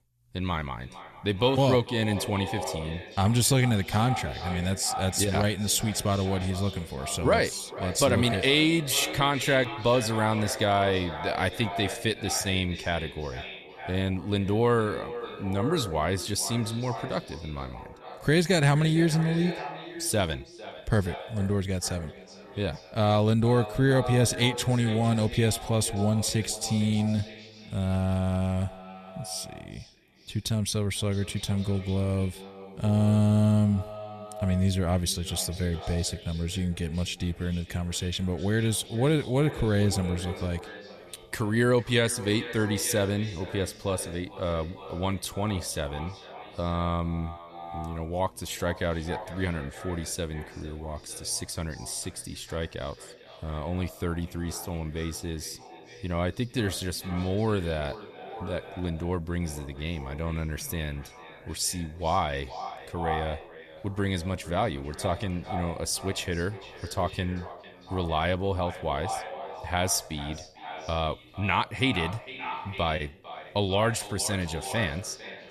in my mind they both well, broke in in 2015. I'm just looking at the contract. I mean, that's that's yeah. right in the sweet spot of what he's looking for. So right. let's, let's But, I mean, it. age, contract, buzz around this guy, I think they fit the same category. And Lindor, numbers wise, just seems more productive in my mind. Cray's got how many years in the league? Seven. Perfect. Lindor's got seven. Yeah. Uh Lindor, career OPS, 821, OPS plus 116. Uh Let's see. Two time Silver Slugger, two time Gold Glove. Um, I mean, these are obviously just the very basic numbers. You can get much deeper into the conversation, but where does, what, what do Correa's numbers look like? Career OPS of 837, OPS plus of eight, uh, 127. Um, you know, walk to strikeout. He's got 347 career walks to 660 strikeouts, uh, only 33 stolen bases. You know, I think there's just more of that. That Lindor brings to the game, I don't understand or see why Correa would bring as much value. We're talking, you know, a switch hitter. We're talking reliable, health wise, has speed, uh not hated by a large percentage of fans.